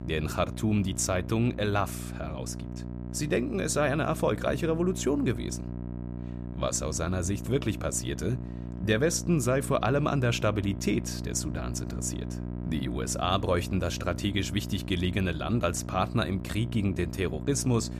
der in Khartum die Zeitung Elaf herausgibt. Sie denken, es sei eine erfolgreiche Revolution gewesen. Was aus seiner Sicht wirklich passierte? Der Westen sei vor allem an der Stabilität des Sudans interessiert. Die USA bräuchten das strategisch wichtig gelegene Land als Partner im Krieg gegen den Terrorismus,